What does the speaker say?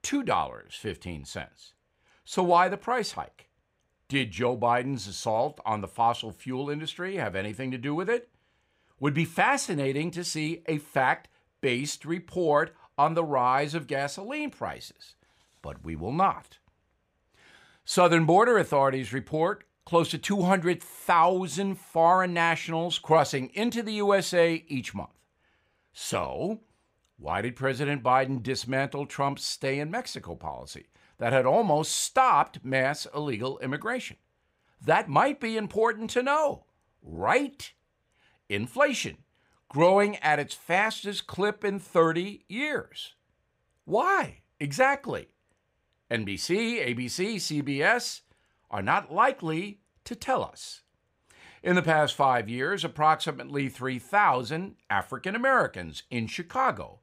$2.15. So why the price hike? Did Joe Biden's assault on the fossil fuel industry have anything to do with it? Would be fascinating to see a fact based report on the rise of gasoline prices, but we will not. Southern border authorities report close to 200,000 foreign nationals crossing into the USA each month. So, why did President Biden dismantle Trump's stay in Mexico policy that had almost stopped mass illegal immigration? That might be important to know, right? Inflation growing at its fastest clip in 30 years. Why exactly? NBC, ABC, CBS are not likely to tell us. In the past five years, approximately 3,000 African Americans in Chicago.